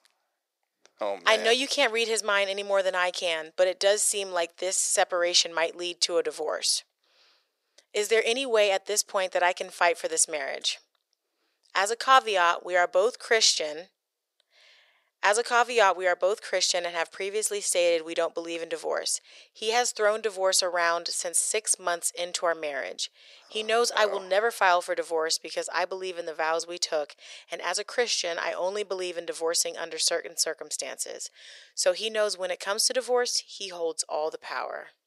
Oh, man. I know you can't read his mind any more than I can, but it does seem like this separation might lead to a divorce. Is there any way at this point that I can fight for this marriage? As a caveat, we are both Christian. As a caveat, we are both Christian and have previously stated we don't believe in divorce. He has thrown divorce around since six months into our marriage. He knows oh, wow. I will never file for divorce because I believe in the vows we took. And as a Christian, I only believe in divorcing under certain circumstances. So he knows when it comes to divorce, he holds all the power.